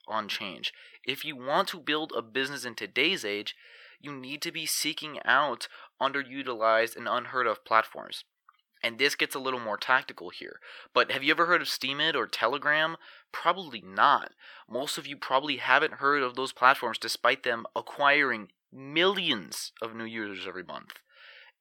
on change. If you want to build a business in today's age, you need to be seeking out underutilized and unheard of platforms and this gets a little more tactical here but have you ever heard of steam or telegram probably not most of you probably haven't heard of those platforms despite them acquiring millions of new users every month